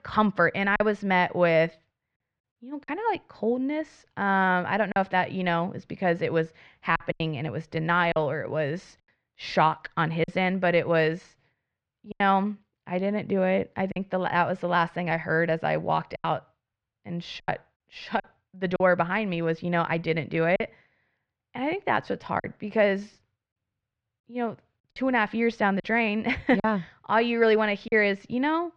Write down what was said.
comfort. And I was met with, you know, kind of like coldness. Um, I don't know if that, you know, is because it was happening and it was denial or it was shock on his end. But it was, you know, I didn't do it. I think the, that was the last thing I heard as I walked out and shut shut the door behind me. Was you know I didn't do it. And I think that's what's hard because you know two and a half years down the drain yeah all you really want to hear is you know